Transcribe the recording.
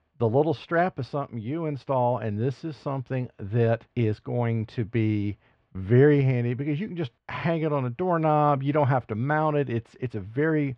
the little strap is something you install and this is something that is going to be, very handy because you can just hang it on a doorknob. You don't have to mount it. It's it's a very